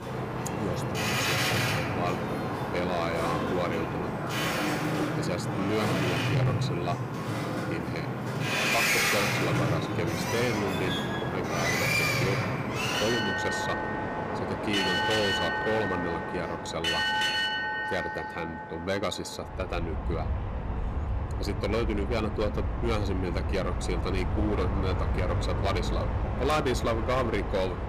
jostain, jos sitten NHL-pelaajaa kuoriutunut. Mutta siellä sitten myöhemmillä kierroksilla niin he kakkoskerroksella varas Kevin Stenlundin, no hänkään ei enää tietysti ole kolmuksessa, sekä Kiigan Kousar kolmannella kierroksella. Tiedetään, että hän nyt on Vegasissa tätä nykyä. Ja sitten on löytynyt vielä tuolta myöhäisemmiltä kierroksilta, niin kuudennelta kierrokselta Vladislav, Vladislav, Gavrikov,